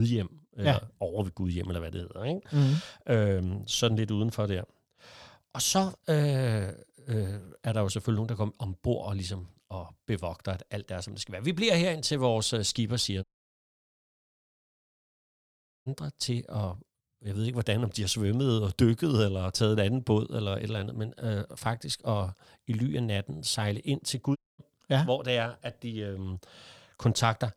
eller ja. ø- over ved Gudhjem, eller hvad det hedder. Ikke? Mm. Øhm, sådan lidt udenfor der. Og så... Ø- Øh, er der jo selvfølgelig nogen, der kommer ombord ligesom, og bevogter, at alt der er, som det skal være. Vi bliver her ind til, vores skiber siger noget andre til at, jeg ved ikke hvordan, om de har svømmet og dykket, eller taget et andet båd, eller et eller andet, men øh, faktisk at i ly af natten sejle ind til Gudhjem, ja. hvor det er, at de øh, kontakter